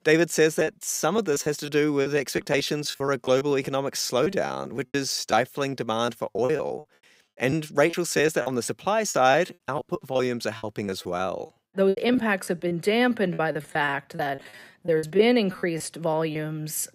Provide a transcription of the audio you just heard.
David says that some of this has to do with expectations for a global economic slowdown, which is stifling demand for oil. And Rachel says that on the supply side, output volumes are helping as well. Those impacts have been dampened by the fact that there's been increased volumes